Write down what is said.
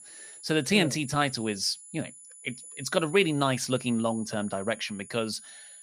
so the TNT yeah. title is, you know, it's it's got a really nice looking long term direction because